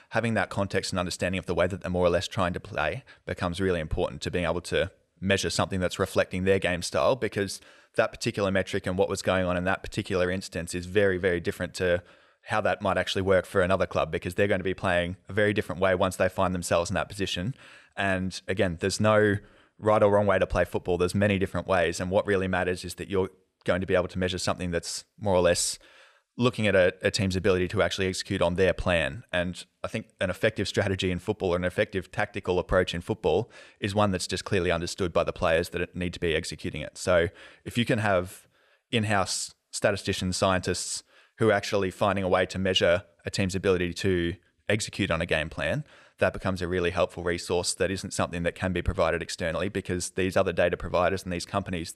having that context and understanding of the way that they're more or less trying to play becomes really important to being able to. Measure something that's reflecting their game style because that particular metric and what was going on in that particular instance is very, very different to how that might actually work for another club because they're going to be playing a very different way once they find themselves in that position. And again, there's no right or wrong way to play football, there's many different ways. And what really matters is that you're going to be able to measure something that's more or less looking at a, a team's ability to actually execute on their plan and i think an effective strategy in football or an effective tactical approach in football is one that's just clearly understood by the players that need to be executing it so if you can have in-house statisticians scientists who are actually finding a way to measure a team's ability to execute on a game plan that becomes a really helpful resource that isn't something that can be provided externally because these other data providers and these companies